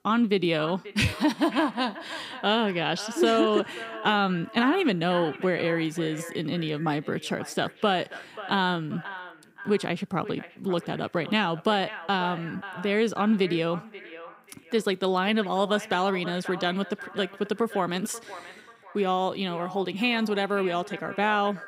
on video oh gosh so um and i don't even know where aries is in any of my birth chart stuff but um which i should probably look that up right now but um there is on video there's like the line of all of us ballerinas we're done with the like with the performance we all you know are holding hands whatever we all take our bow